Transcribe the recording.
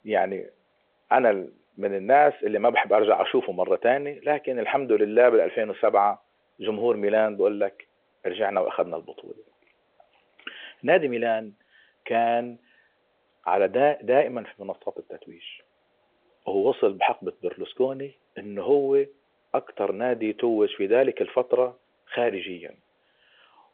يعني انا من الناس اللي ما بحب ارجع اشوفه مره ثانيه، لكن الحمد لله بال 2007 جمهور ميلان بقولك لك رجعنا واخذنا البطوله. نادي ميلان كان على دا دائما في منصات التتويج هو وصل بحقبة برلوسكوني انه هو اكثر نادي توج في ذلك الفترة خارجيا